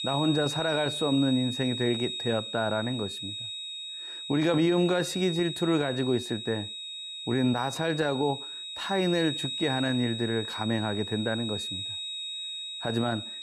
나 혼자 살아갈 수 없는 인생이 되었다라는 것입니다. 우리가 미움과 시기 질투를 가지고 있을 때 우리는 나 살자고 타인을 죽게 하는 일들을 감행하게 된다는 것입니다. 하지만